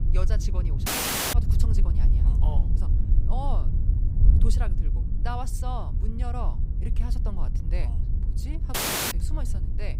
여자 직원이 오셔서 봐도 구청 직원이 아니야. 어. 그래서 어. 도시락을 들고 나 왔어, 문 열어 이렇게 하셨던 것 같은데 어. 뭐지 하고 뒤에서 숨어 있었는데